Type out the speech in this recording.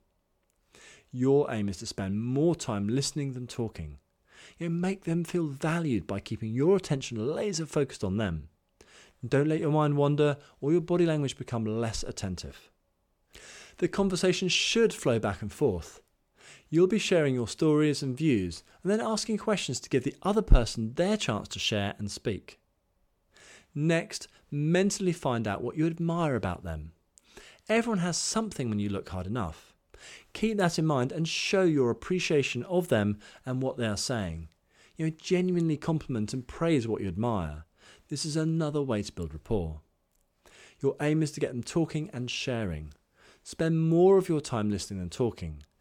Your aim is to spend more time listening than talking. You know, make them feel valued by keeping your attention laser focused on them. Don't let your mind wander or your body language become less attentive. The conversation should flow back and forth you'll be sharing your stories and views and then asking questions to give the other person their chance to share and speak next mentally find out what you admire about them everyone has something when you look hard enough keep that in mind and show your appreciation of them and what they are saying you know, genuinely compliment and praise what you admire this is another way to build rapport your aim is to get them talking and sharing spend more of your time listening than talking